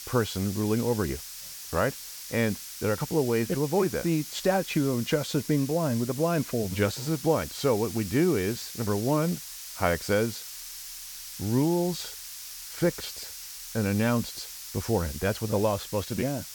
person ruling over you, right? right? And there are a couple of ways it's, to avoid that. The statue of justice being blind with a blindfold. Justice is blind. So what we do is, number one, Hayek says, rules fixed and announced beforehand. That's what right. the law's supposed to be,